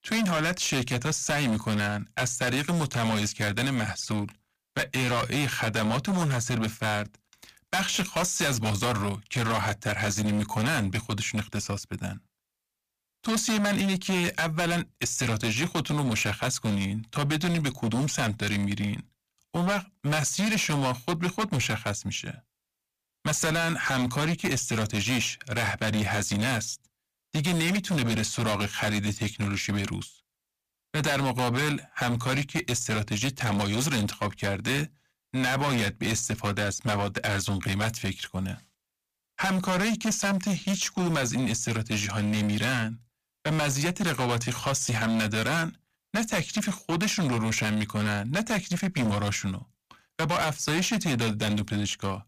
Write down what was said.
تو این حالت شرکتها سعی میکنن از طریق متمایز کردن محصول و ارائه خدمات منحصر به فرد بخش خاصی از بازار رو که راحت تر هزینه میکنن به خودشون اختصاص بدن. توصیه من اینه که اولا استراتژی خودتون رو مشخص کنین تا بدونین به کدوم سمت دارین میرین. اون وقت مسیر شما خود به خود مشخص میشه. مثلا همکاری که استراتژیش رهبری هزینه است دیگه نمیتونه بره سراغ خرید تکنولوژی به روز و در مقابل همکاری که استراتژی تمایز رو انتخاب کرده نباید به استفاده از مواد ارزون قیمت فکر کنه همکارایی که سمت هیچ کدوم از این استراتژی ها نمیرن و مزیت رقابتی خاصی هم ندارن نه تکلیف خودشون رو روشن میکنن نه تکلیف بیماراشون رو. و با افزایش تعداد دندوپزشکا